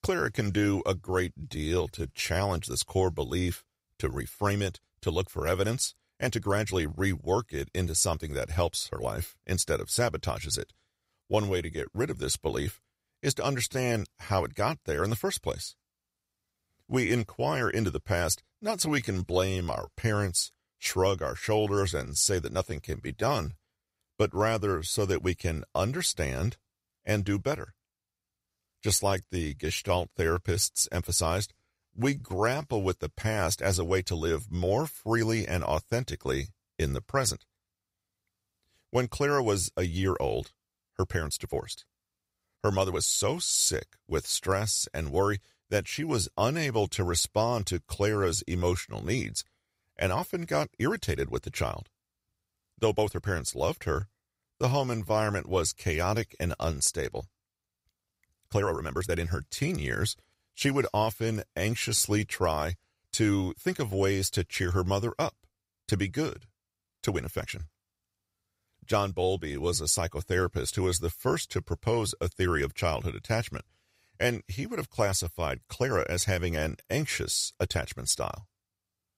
Clara can do a great deal to challenge this core belief, to reframe it, to look for evidence, and to gradually rework it into something that helps her life instead of sabotages it. One way to get rid of this belief is to understand how it got there in the first place. We inquire into the past not so we can blame our parents, shrug our shoulders, and say that nothing can be done, but rather so that we can understand and do better. Just like the Gestalt therapists emphasized, we grapple with the past as a way to live more freely and authentically in the present. When Clara was a year old, her parents divorced. Her mother was so sick with stress and worry that she was unable to respond to Clara's emotional needs and often got irritated with the child. Though both her parents loved her, the home environment was chaotic and unstable. Clara remembers that in her teen years, she would often anxiously try to think of ways to cheer her mother up, to be good, to win affection. John Bowlby was a psychotherapist who was the first to propose a theory of childhood attachment, and he would have classified Clara as having an anxious attachment style.